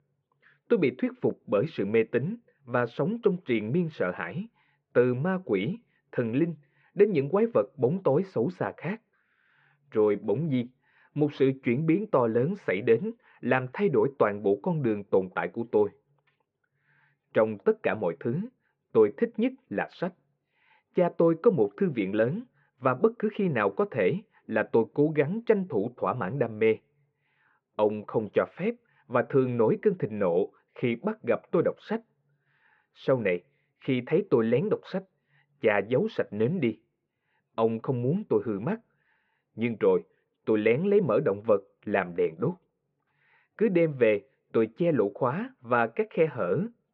Tôi bị thuyết phục bởi sự mê tín và sống trong triền miên sợ hãi từ ma quỷ thần linh đến những quái vật bóng tối xấu xa khác rồi bỗng nhiên một sự chuyển biến to lớn xảy đến làm thay đổi toàn bộ con đường tồn tại của tôi trong tất cả mọi thứ tôi thích nhất là sách cha tôi có một thư viện lớn và bất cứ khi nào có thể là tôi cố gắng tranh thủ thỏa mãn đam mê ông không cho phép và thường nổi cơn thịnh nộ khi bắt gặp tôi đọc sách sau này khi thấy tôi lén đọc sách cha giấu sạch nến đi. Ông không muốn tôi hư mắt, nhưng rồi tôi lén lấy mở động vật làm đèn đốt. Cứ đêm về, tôi che lỗ khóa và các khe hở